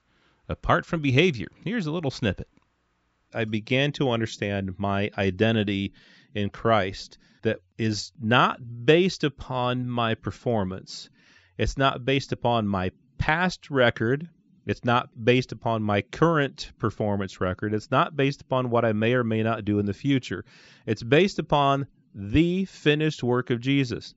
Apart from Behavior. Here's a little snippet. I began to understand my identity in Christ that is not based upon my performance. It's not based upon my past record. It's not based upon my current performance record. It's not based upon what I may or may not do in the future. It's based upon the finished work of Jesus,